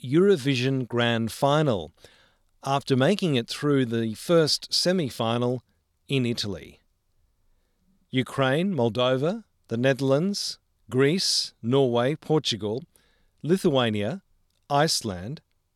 Eurovision Grand Final after making it through the first semi final in Italy Ukraine, Moldova, the Netherlands, Greece, Norway, Portugal, Lithuania, Iceland,